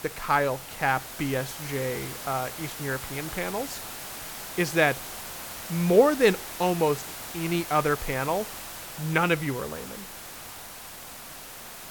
the kyle cap bsj uh, eastern european panels is that more than almost any other panel none of you are laymen.